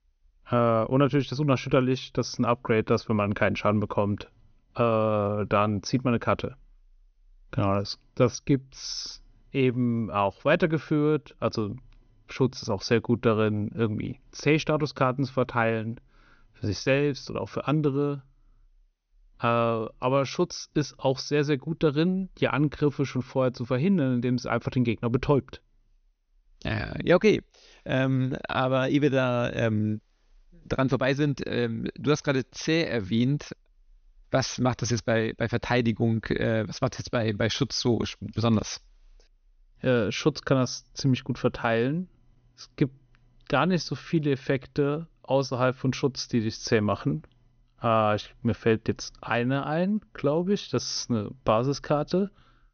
Äh, und natürlich das unerschütterlich, das ist ein Upgrade, dass wenn man keinen Schaden bekommt, äh, dann zieht man eine Karte. Genau, das, das gibt's eben auch weitergeführt. Also, Schutz ist auch sehr gut darin, irgendwie C-Statuskarten zu verteilen für sich selbst oder auch für andere. Äh, aber Schutz ist auch sehr, sehr gut darin, die Angriffe schon vorher zu verhindern, indem es einfach den Gegner betäubt. Äh, ja, okay. Ähm, aber wir da ähm, dran vorbei sind, ähm, du hast gerade C erwähnt. Was macht das jetzt bei, bei Verteidigung? Äh, was macht das jetzt bei, bei Schutz so besonders? Äh, Schutz kann das ziemlich gut verteilen. Es gibt gar nicht so viele Effekte außerhalb von Schutz, die dich zäh machen. Uh, ich, mir fällt jetzt eine ein, glaube ich. Das ist eine Basiskarte.